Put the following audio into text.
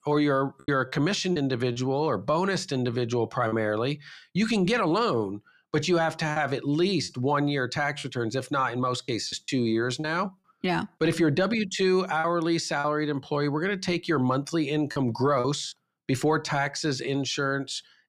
or you're you're a commissioned individual or bonused individual primarily, you can get a loan, but you have to have at least one year tax returns. If not, in most cases, two years now. Yeah. But if you're a W2 hourly salaried employee, we're going to take your monthly income gross before taxes, insurance,